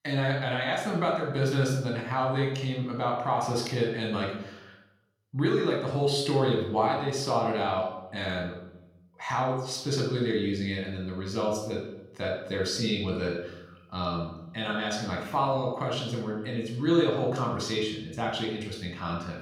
and I and I asked them about their business and then how they came about Process Kit and like really like the whole story of why they sought it out and how specifically they're using it and then the results that that they're seeing with it. Um and I'm asking like follow-up questions and we're and it's really a whole conversation. It's actually interesting content